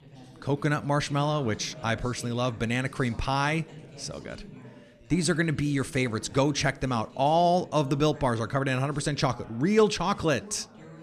coconut marshmallow, which I personally love, banana cream pie, so good. These are gonna be your favorites. Go check them out. All of the built bars are covered in 100% chocolate, real chocolate.